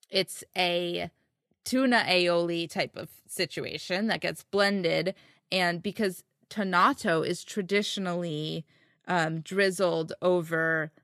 it's a tuna aioli type of situation that gets blended and because tonato is traditionally um drizzled over